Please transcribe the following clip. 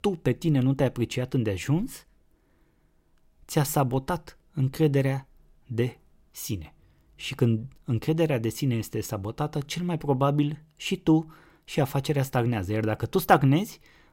tu pe tine nu te-ai apreciat unde ajuns, ți-a sabotat încrederea de sine. Și când încrederea de sine este sabotată, cel mai probabil și tu și afacerea stagnează. Iar dacă tu stagnezi,